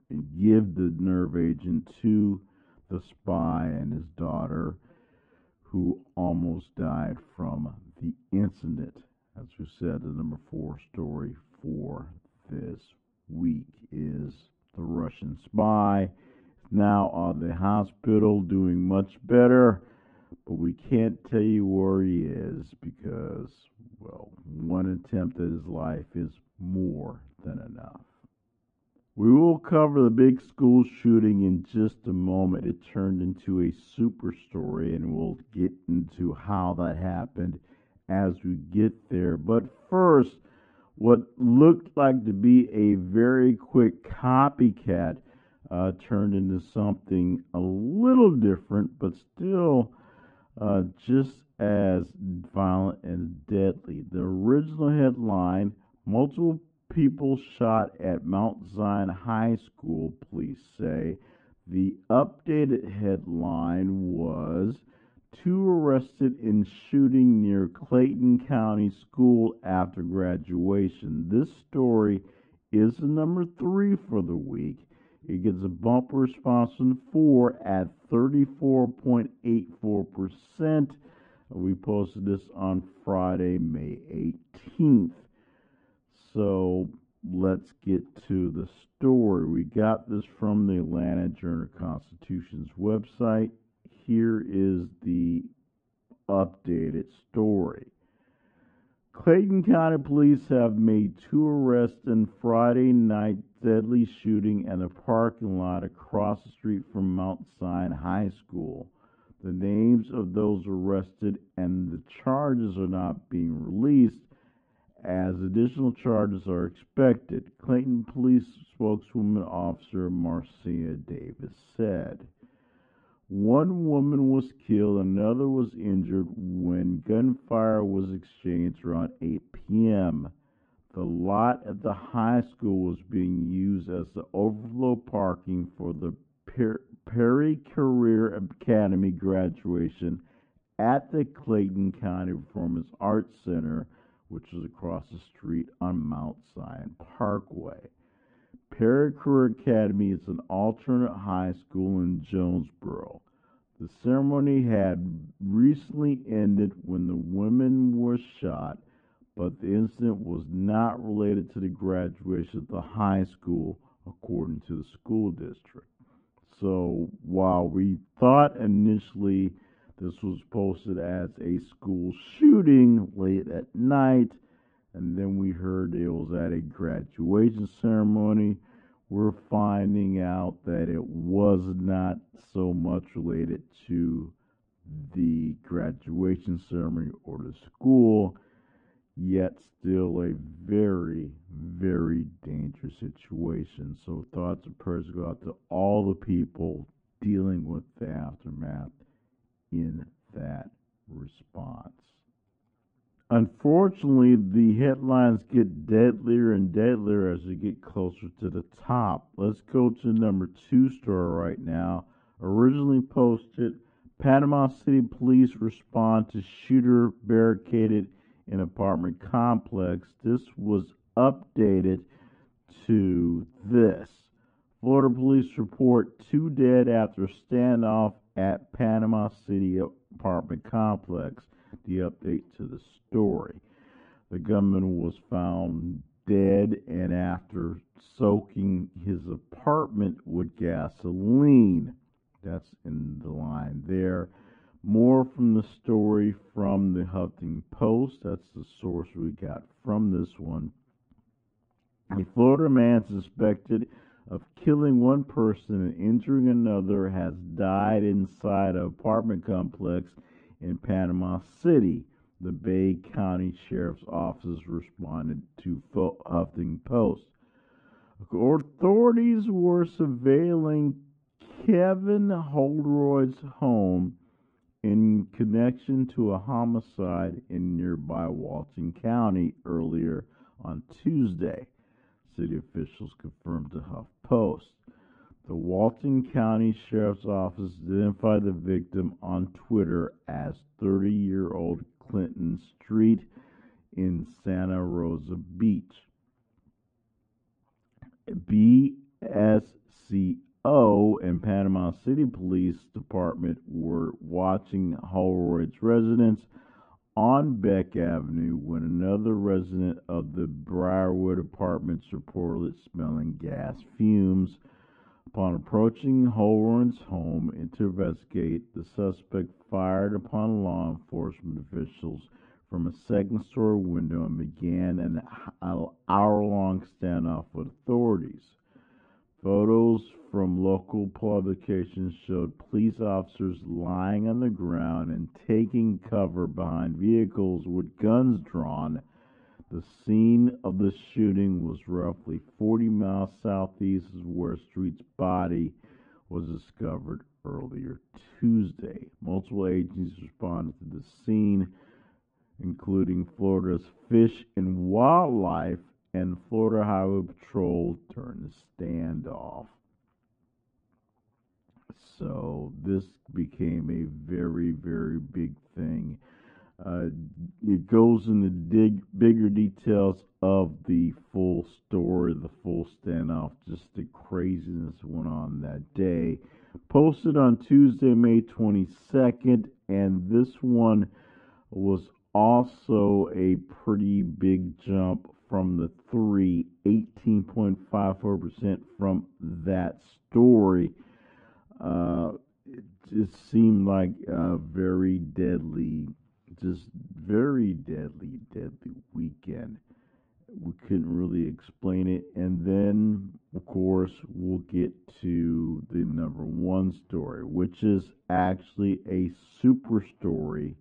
give the nerve agent to the spy and his daughter. Who almost died from the incident, as we said, the number four story for this week is the Russian spy He's now at the hospital doing much better, but we can't tell you where he is because well one attempt at his life is more than enough. We will cover the big school shooting in just a moment. it turned into a super story and we'll get into how that happened as we get there, but first, what looked like to be a very quick copycat uh, turned into something a little different, but still uh, just as violent and deadly. The original headline multiple people shot at Mount Zion High School, police say. The updated headline was two arrested in shooting near Clayton County School after graduation. This story is the number three for the week. It gets a bumper response in four at 34.84%. We posted this on Friday, May 18th so let's get to the story we got this from the atlanta journal constitution's website here is the updated story clayton county police have made two arrests in friday night deadly shooting in a parking lot across the street from mount sinai high school the names of those arrested and the charges are not being released as additional charges are expected clayton police spokeswoman officer marcia davis said one woman was killed another was injured when gunfire was exchanged around 8 p.m the lot at the high school was being used as the overflow parking for the per- Perry Career Academy graduation at the Clayton County Performance Arts Center, which is across the street on Mount Zion Parkway. Perry Career Academy is an alternate high school in Jonesboro. The ceremony had recently ended when the women were shot, but the incident was not related to the graduation of the high school, according to the school district. So while we thought initially this was posted as a school shooting late at night, and then we heard it was at a graduation ceremony. We're finding out that it was not so much related to the graduation ceremony or the school, yet, still a very, very dangerous situation. So, thoughts and prayers go out to all the people dealing with the aftermath in that response. Unfortunately, the headlines get deadlier and deadlier as we get closer to the top. Let's go to the number two story right now. Originally posted Panama City Police respond to shooter barricaded in apartment complex. This was updated to this. Florida police report two dead after standoff at Panama City apartment complex. The update to the story. The gunman was found dead and after soaking his apartment with gasoline. That's in the line there. More from the story from the Huffington Post. That's the source we got from this one. A Florida man suspected of killing one person and injuring another has died inside an apartment complex in Panama City. The Bay County Sheriff's Office responded to Huffington Post. Authorities were surveilling Kevin Holdroyd's home. In connection to a homicide in nearby Walton County earlier on Tuesday, city officials confirmed to Huff Post. The Walton County Sheriff's Office identified the victim on Twitter as 30 year old Clinton Street in Santa Rosa Beach. BSCO and Panama City Police Department were watching Holroyd's residence on Beck Avenue when another resident of the Briarwood Apartments reported smelling gas fumes. Upon approaching Holroyd's home and to investigate, the suspect fired upon law enforcement officials from a second story window and began an hour long standoff with authorities. Photos from local publications showed police officers lying on the ground and taking cover behind vehicles with guns drawn. The scene of the shooting was roughly 40 miles southeast, is where Street's body was discovered earlier Tuesday. Multiple agencies responded to the scene, including Florida's Fish and Wildlife, and Florida Highway Patrol turned the standoff. So, this became a very, very big thing. Uh, it goes into dig- bigger details of the full story, the full standoff, just the craziness that went on that day. Posted on Tuesday, May 22nd, and this one was also a pretty big jump from the three, 18.54% from that story. Uh, it just seemed like a very deadly, just very deadly, deadly weekend. We couldn't really explain it. And then, of course, we'll get to the number one story, which is actually a super story